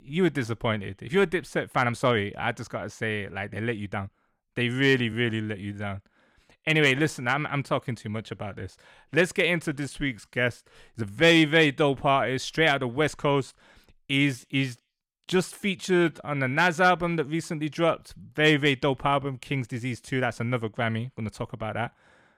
you were disappointed. If you're a dipset fan, I'm sorry. I just gotta say it like they let you down. They really, really let you down. Anyway, listen, I'm, I'm talking too much about this. Let's get into this week's guest. It's a very, very dope artist, straight out of the West Coast. Is is just featured on the Nas album that recently dropped. Very, very dope album, King's Disease 2. That's another Grammy. I'm going to talk about that.